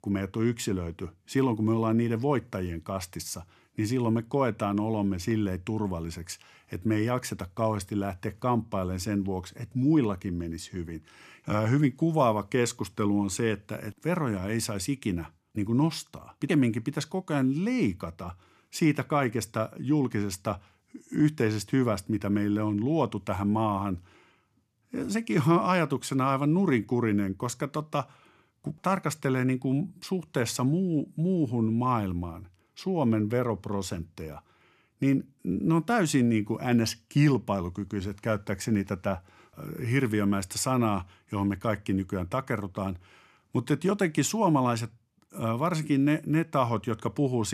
kun me ei yksilöity. Silloin kun me ollaan niiden voittajien kastissa, niin silloin me koetaan olomme sille turvalliseksi, että me ei jakseta kauheasti lähteä kamppailemaan sen vuoksi, että muillakin menisi hyvin. Hyvin kuvaava keskustelu on se, että veroja ei saisi ikinä. Niin kuin nostaa. Pidemminkin pitäisi koko ajan leikata siitä kaikesta julkisesta yhteisestä hyvästä, mitä meille on luotu tähän maahan. Sekin on ajatuksena aivan nurinkurinen, koska tota, kun tarkastelee niin kuin suhteessa muu, muuhun maailmaan Suomen veroprosentteja, niin ne on täysin niin kuin NS-kilpailukykyiset, käyttääkseni tätä hirviömäistä sanaa, johon me kaikki nykyään takerrutaan. Mutta jotenkin suomalaiset Varsinkin ne, ne tahot, jotka puhuu